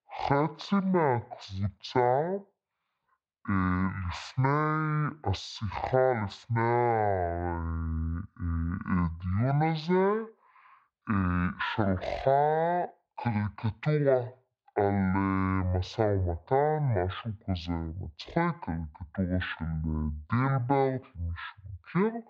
חצי מהקבוצה... לפני השיחה, לפני הדיון הזה, שלחה קריקטורה על משא ומתן, משהו כזה מצחיק, קריקטורה של דילברט, למי שמכיר,